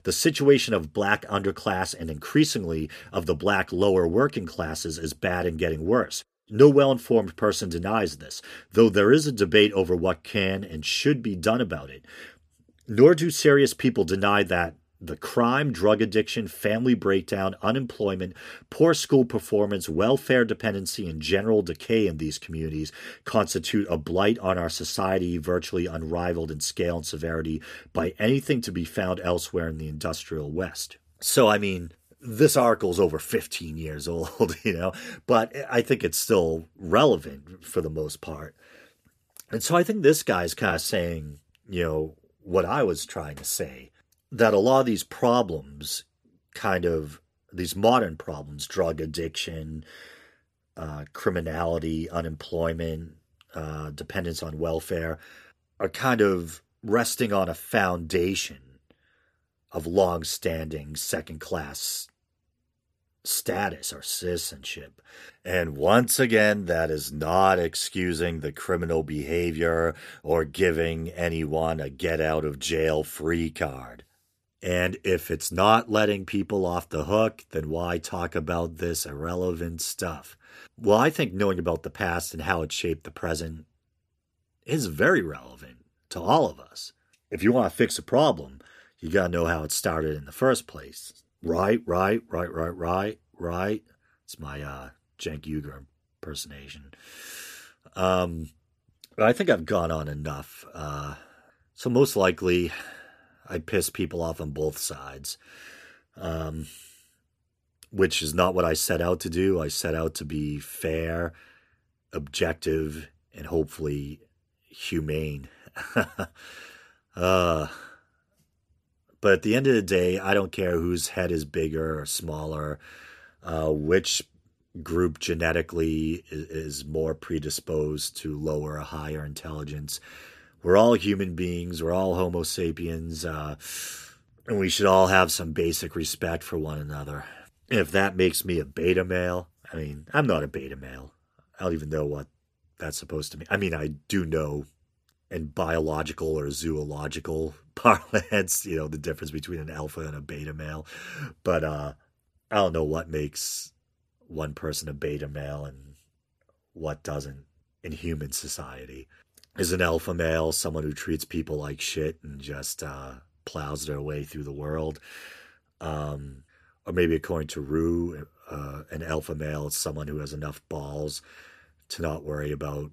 the situation of black underclass and increasingly of the black lower working classes is bad and getting worse. No well informed person denies this, though there is a debate over what can and should be done about it. Nor do serious people deny that. The crime, drug addiction, family breakdown, unemployment, poor school performance, welfare dependency, and general decay in these communities constitute a blight on our society, virtually unrivaled in scale and severity by anything to be found elsewhere in the industrial West. So, I mean, this article is over 15 years old, you know, but I think it's still relevant for the most part. And so, I think this guy's kind of saying, you know, what I was trying to say. That a lot of these problems, kind of these modern problems drug addiction, uh, criminality, unemployment, uh, dependence on welfare are kind of resting on a foundation of long standing second class status or citizenship. And once again, that is not excusing the criminal behavior or giving anyone a get out of jail free card and if it's not letting people off the hook then why talk about this irrelevant stuff well i think knowing about the past and how it shaped the present is very relevant to all of us. if you want to fix a problem you got to know how it started in the first place right right right right right right it's my uh jen impersonation um but i think i've gone on enough uh so most likely. I piss people off on both sides, Um, which is not what I set out to do. I set out to be fair, objective, and hopefully humane. Uh, But at the end of the day, I don't care whose head is bigger or smaller, uh, which group genetically is, is more predisposed to lower or higher intelligence we're all human beings. we're all homo sapiens. Uh, and we should all have some basic respect for one another. And if that makes me a beta male, i mean, i'm not a beta male. i don't even know what that's supposed to mean. i mean, i do know in biological or zoological parlance, you know, the difference between an alpha and a beta male. but uh, i don't know what makes one person a beta male and what doesn't in human society. Is an alpha male someone who treats people like shit and just uh, plows their way through the world? Um, or maybe, according to Rue, uh, an alpha male is someone who has enough balls to not worry about